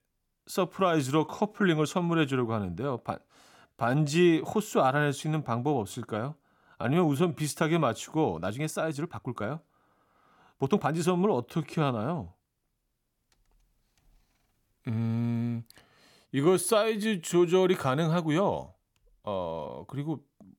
서프라이즈로 커플링을 선물해 주려고 하는데요. 반 반지 호수 알아낼 수 있는 방법 없을까요? 아니면 우선 비슷하게 맞추고 나중사사이즈를 바꿀까요? 보통 반지 선물 어떻게 하나요? 음. 이거 사이즈 조절이 가능하고요. 어 그리고